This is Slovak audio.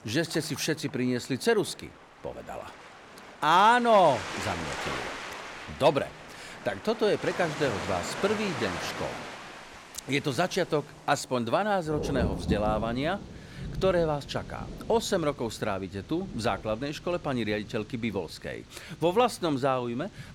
že ste si všetci priniesli cerusky, povedala. Áno, zanútili. Dobre, tak toto je pre každého z vás prvý deň v škole. Je to začiatok aspoň 12-ročného vzdelávania, ktoré vás čaká. 8 rokov strávite tu, v základnej škole pani riaditeľky Bivolskej. Vo vlastnom záujme,